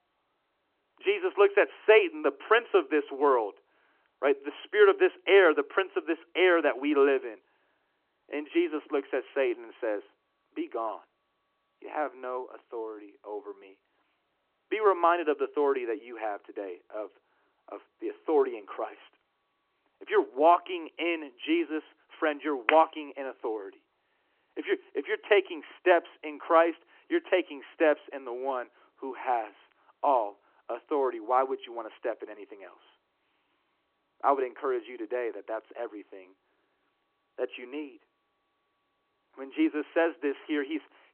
Jesus looks at Satan, the prince of this world, right? The spirit of this air, the prince of this air that we live in, and Jesus looks at Satan and says, "Be gone. You have no authority over me. Be reminded of the authority that you have today of." of the authority in Christ. If you're walking in Jesus, friend, you're walking in authority. If you're if you're taking steps in Christ, you're taking steps in the one who has all authority. Why would you want to step in anything else? I would encourage you today that that's everything that you need. When Jesus says this here, he's